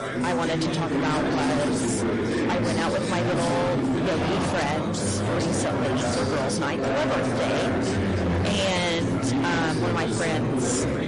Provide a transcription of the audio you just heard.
I wanted to talk about was I went out with my little yogi friends recently for girls' night for my birthday, and um, one of my friends